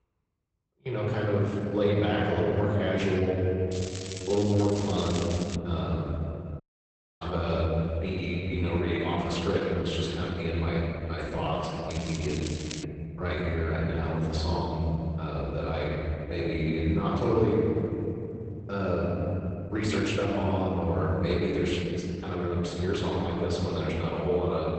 you know kind of laid back a little more casual a little more fun um uh me you know reading off a script and it's just kind of me and my my thoughts in the immediate right here right now with a song uh that i maybe not totally uh researched up on or maybe there's it's kind of an obscure song like this one there's not a whole lot of